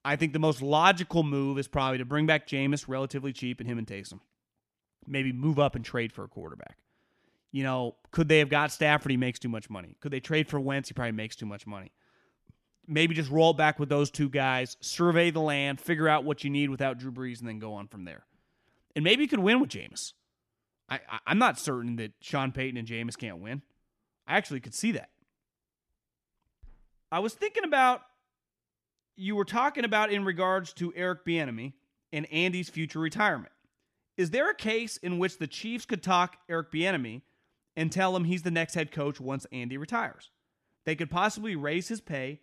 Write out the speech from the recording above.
I think the most logical move is probably to bring back Jameis relatively cheap and him and Taysom. Maybe move up and trade for a quarterback. You know, could they have got Stafford, he makes too much money. Could they trade for Wentz? He probably makes too much money. Maybe just roll back with those two guys, survey the land, figure out what you need without Drew Brees, and then go on from there. And maybe you could win with Jameis. I, I I'm not certain that Sean Payton and Jameis can't win. I actually could see that. I was thinking about. You were talking about in regards to Eric Bieniemy and Andy's future retirement. Is there a case in which the Chiefs could talk Eric Bieniemy and tell him he's the next head coach once Andy retires? They could possibly raise his pay